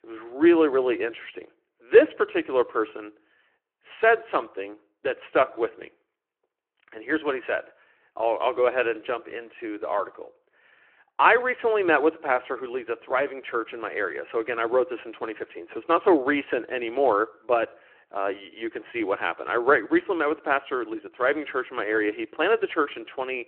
it was really really interesting this particular person said something that stuck with me and here's what he said i'll, I'll go ahead and jump into the article i recently met with a pastor who leads a thriving church in my area so again i wrote this in 2015 so it's not so recent anymore but uh, you can see what happened. I recently met with a pastor who leads a thriving church in my area. He planted the church in